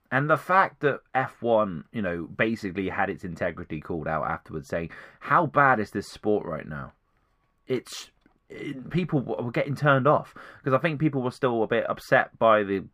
And the fact that F1, you know, basically had its integrity called out afterwards, saying, How bad is this sport right now? It's it, people were getting turned off because I think people were still a bit upset by the